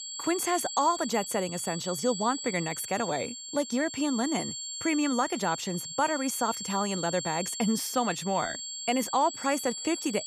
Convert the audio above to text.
quince has all the jet-setting essentials you'll want for your next getaway like european linen premium luggage options buttery soft italian leather bags and so much more and is all priced at 50 to